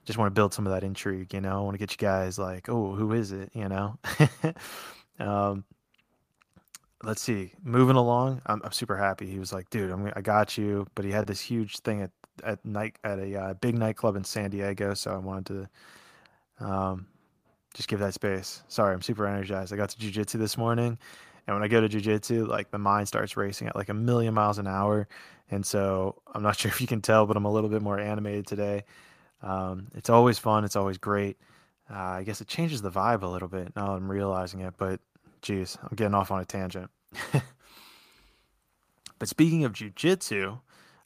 Just want to build some of that intrigue, you know. I want to get you guys like, oh, who is it, you know? um, let's see. Moving along, I'm, I'm super happy. He was like, dude, I'm I got you. But he had this huge thing at at night at a uh, big nightclub in San Diego, so I wanted to um just give that space. Sorry, I'm super energized. I got to jiu jujitsu this morning, and when I go to jiu jujitsu, like the mind starts racing at like a million miles an hour, and so I'm not sure if you can tell, but I'm a little bit more animated today. Um, it's always fun. It's always great. Uh, I guess it changes the vibe a little bit. Now that I'm realizing it, but geez, I'm getting off on a tangent. but speaking of jujitsu,